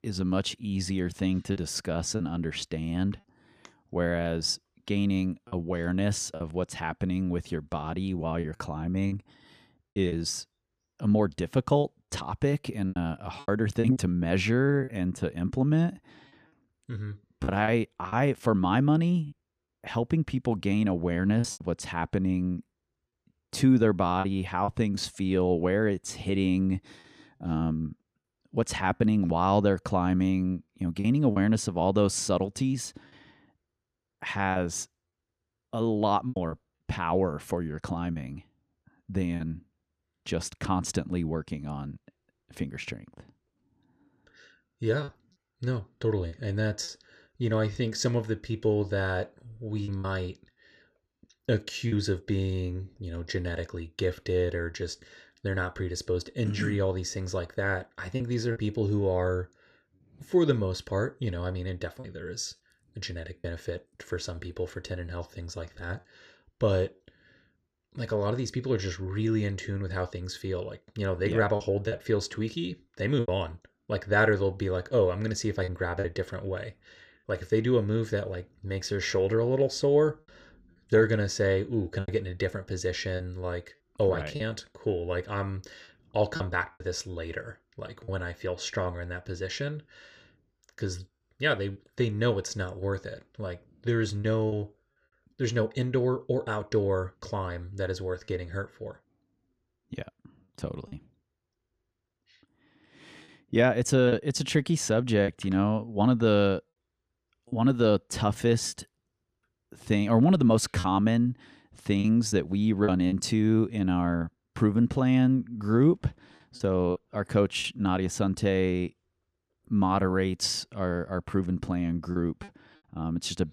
is a much easier thing to discuss and understand. Whereas, Gaining awareness of what's happening with your body while you're climbing is a more difficult topic and a, a harder thing to measure and to implement. Mm-hmm. But I, I, for my money, helping people gain awareness of what's happening to their body, how things feel, where it's hitting, um, what's happening while they're climbing—you know—gaining awareness of all those subtleties. Has a lot more power for your climbing than just constantly working on finger strength. Yeah, no, totally. And that's, you know, I think some of the people that we might accuse of being, you know, genetically gifted or just they're not predisposed to injury, all these things like that. I think these are people who are, for the most part, you know, I mean, and definitely there is genetic benefit for some people for tendon health things like that but like a lot of these people are just really in tune with how things feel like you know they yeah. grab a hold that feels tweaky they move on like that or they'll be like oh i'm gonna see if i can grab it a different way like if they do a move that like makes their shoulder a little sore they're gonna say oh can i get in a different position like oh right. i can't cool like i'm i'll come back to this later like when i feel stronger in that position because yeah, they they know it's not worth it. Like there's no there's no indoor or outdoor climb that is worth getting hurt for. Yeah, totally. Yeah, it's a it's a tricky subject, you know, one of the one of the toughest thing or one of the most common things that we run into in our Proven Plan group. So, our coach Nadia Sante Moderates our, our proven plan group. Um, it's just a